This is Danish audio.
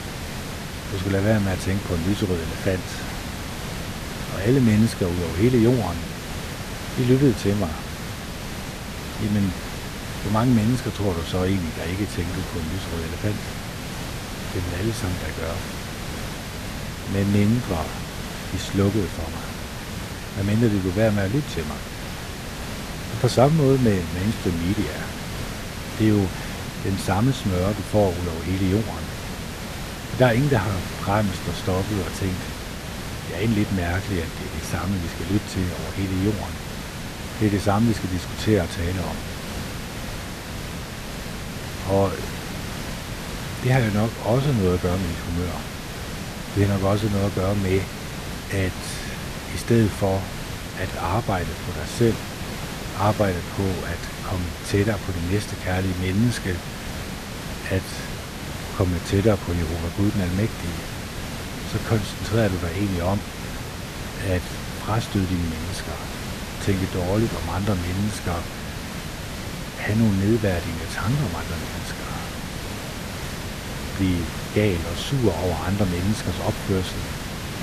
du skal lade være med at tænke på en lyserød elefant, og alle mennesker ud over hele jorden, de lyttede til mig. Jamen, hvor mange mennesker tror du så egentlig, der ikke tænkte på en lyserød elefant? Det vil alle sammen, der gøre. Med mindre, de slukkede for mig. Med mindre, de du være med at lytte til mig. Og på samme måde med mainstream media. Det er jo den samme smør, du får ud over hele jorden. Og der er ingen, der har bremst og stoppet og tænkt, det er egentlig lidt mærkeligt, at det er det samme, vi skal lytte til over hele jorden. Det er det samme, vi skal diskutere og tale om. Og det har jo nok også noget at gøre med dit humør. Det har nok også noget at gøre med, at i stedet for at arbejde på dig selv, arbejde på at komme tættere på det næste kærlige menneske, at komme tættere på Jehova Gud, den almægtige, så koncentrerer du dig egentlig om at frastøde dine mennesker, tænke dårligt om andre mennesker, have nogle nedværdigende tanker om andre mennesker, blive gal og sur over andre menneskers opførsel.